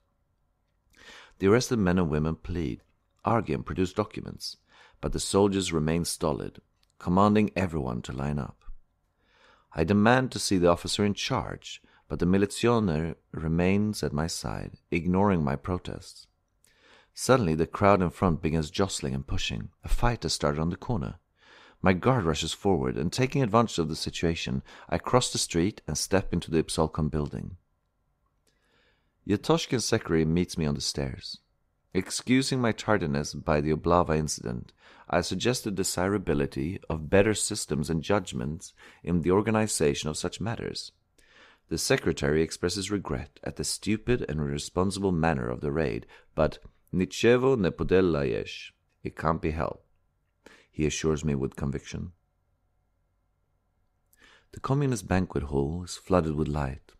The arrested men and women plead, argue, and produce documents, but the soldiers remain stolid, commanding everyone to line up. I demand to see the officer in charge, but the milizione remains at my side, ignoring my protests. Suddenly the crowd in front begins jostling and pushing. A fight has started on the corner. My guard rushes forward, and taking advantage of the situation, I cross the street and step into the Ipsalkan building. Yatoshkin's secretary meets me on the stairs. Excusing my tardiness by the Oblava incident, I suggest the desirability of better systems and judgments in the organization of such matters. The secretary expresses regret at the stupid and irresponsible manner of the raid, but Nichevo ne podellajech. It can't be helped, he assures me with conviction. The communist banquet hall is flooded with light.